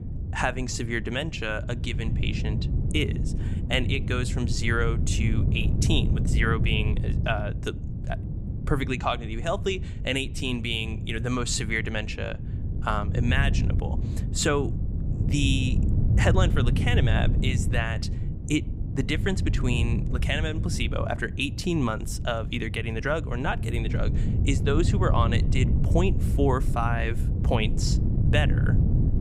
Having severe dementia, a given patient is, and it goes from zero to eighteen, with zero being uh, the perfectly cognitively healthy, and eighteen being you know the most severe dementia um, imaginable. So the headline for Lecanemab is that it the difference between lecanemab and placebo after eighteen months of either getting the drug or not getting the drug is those who were on it did 0. 0.45 points better.